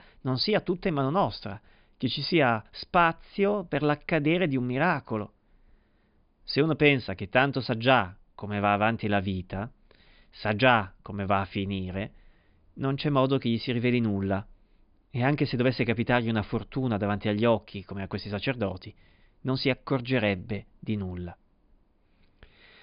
non sia tutta in mano nostra, che ci sia spazio per l'accadere di un miracolo. Se uno pensa che tanto sa già come va avanti la vita, sa già come va a finire, non c'è modo che gli si riveli nulla. E anche se dovesse capitargli una fortuna davanti agli occhi, come a questi sacerdoti, non si accorgerebbe di nulla.